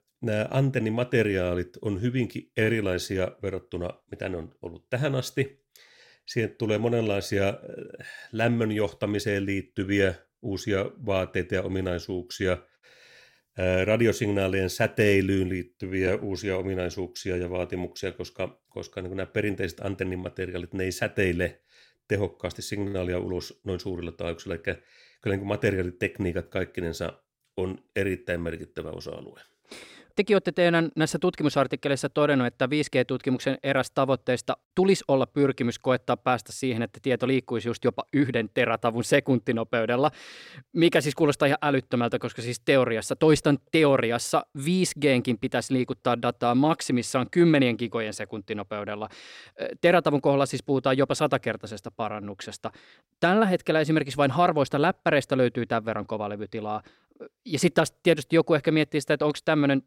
nämä antennimateriaalit on hyvinkin erilaisia verrattuna, mitä ne on ollut tähän asti. Siihen tulee monenlaisia lämmönjohtamiseen liittyviä uusia vaateita ja ominaisuuksia, radiosignaalien säteilyyn liittyviä uusia ominaisuuksia ja vaatimuksia, koska, koska niin nämä perinteiset antennimateriaalit ne ei säteile tehokkaasti signaalia ulos noin suurilla taajuuksilla. Eli kyllä niin materiaalitekniikat kaikkinensa on erittäin merkittävä osa-alue. Tekin olette teidän näissä tutkimusartikkeleissa todennut, että 5G-tutkimuksen eräs tavoitteista tulisi olla pyrkimys koettaa päästä siihen, että tieto liikkuisi just jopa yhden teratavun sekuntinopeudella, mikä siis kuulostaa ihan älyttömältä, koska siis teoriassa, toistan teoriassa, 5 g pitäisi liikuttaa dataa maksimissaan kymmenien gigojen sekuntinopeudella. Teratavun kohdalla siis puhutaan jopa satakertaisesta parannuksesta. Tällä hetkellä esimerkiksi vain harvoista läppäreistä löytyy tämän verran kovalevytilaa, ja sitten taas tietysti joku ehkä miettii sitä, että onko tämmöinen